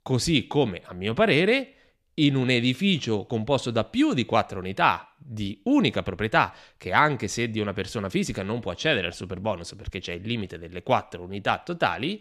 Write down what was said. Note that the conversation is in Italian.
Così come, a mio parere, in un edificio composto da più di quattro unità di unica proprietà, che anche se di una persona fisica, non può accedere al Super Bonus perché c'è il limite delle quattro unità totali,